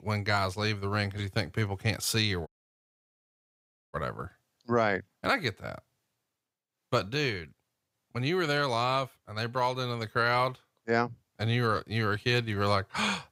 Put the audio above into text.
when guys leave the ring because you think people can't see or whatever, right? And I get that. But dude, when you were there live and they brawled into the crowd, yeah, and you were you were a kid, you were like, oh,